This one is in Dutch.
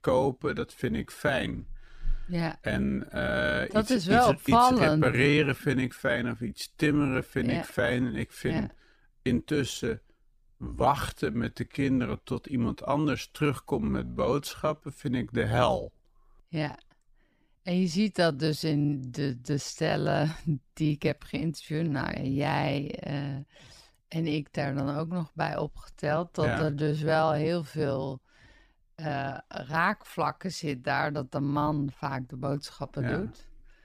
kopen, dat vind ik fijn. Ja. En uh, dat iets, is wel iets, iets repareren vind ik fijn of iets timmeren vind ja. ik fijn. En ik vind ja. intussen. Wachten met de kinderen tot iemand anders terugkomt met boodschappen vind ik de hel. Ja, en je ziet dat dus in de, de stellen die ik heb geïnterviewd, Nou, jij uh, en ik daar dan ook nog bij opgeteld, dat ja. er dus wel heel veel uh, raakvlakken zit daar dat de man vaak de boodschappen ja. doet.